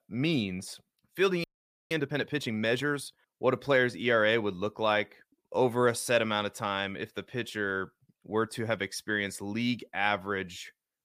means, fielding independent pitching measures what a player's ERA would look like over a set amount of time if the pitcher were to have experienced league average